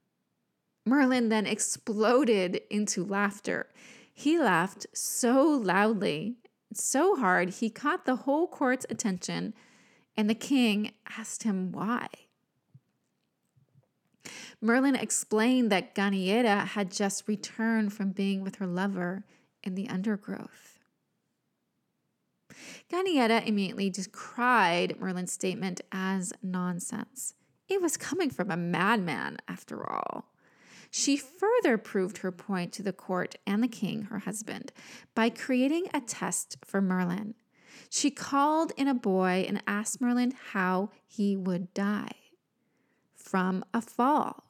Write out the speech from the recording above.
Merlin then exploded into laughter. He laughed so loudly, so hard, he caught the whole court's attention, and the king asked him why. Merlin explained that Ganieta had just returned from being with her lover in the undergrowth. Ganieta immediately decried Merlin's statement as nonsense. It was coming from a madman, after all. She further proved her point to the court and the king, her husband, by creating a test for Merlin. She called in a boy and asked Merlin how he would die. From a fall,